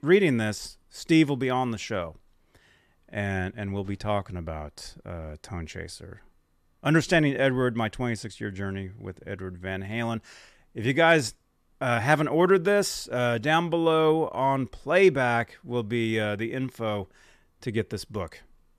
reading this, Steve will be on the show and, and we'll be talking about uh, Tone Chaser. Understanding Edward, my 26 year journey with Edward Van Halen. If you guys uh, haven't ordered this, uh, down below on playback will be uh, the info to get this book.